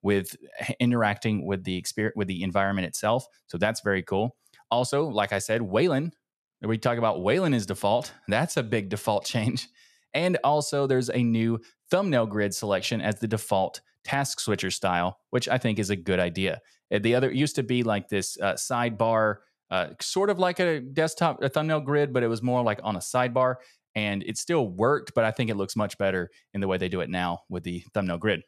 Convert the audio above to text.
with interacting with the experience with the environment itself. So that's very cool. Also, like I said, Wayland, we talk about Wayland is default. That's a big default change. And also, there's a new thumbnail grid selection as the default task switcher style, which I think is a good idea. The other used to be like this uh, sidebar, uh, sort of like a desktop a thumbnail grid, but it was more like on a sidebar. And it still worked, but I think it looks much better in the way they do it now with the thumbnail grid.